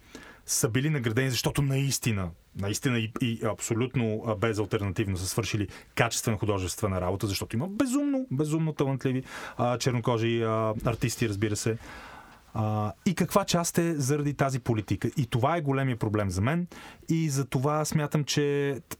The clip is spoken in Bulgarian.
са били наградени, защото наистина, наистина и, и абсолютно безалтернативно са свършили качествено художествена работа, защото има безумно, безумно талантливи а, чернокожи а, артисти, разбира се. А, и каква част е заради тази политика? И това е големия проблем за мен. И за това смятам, че